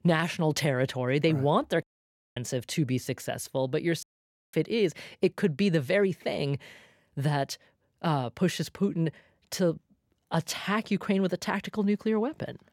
national territory. They right. want their counteroffensive to be successful. But you're saying it is, it could be the very thing that uh, pushes Putin to attack Ukraine with a tactical nuclear weapon.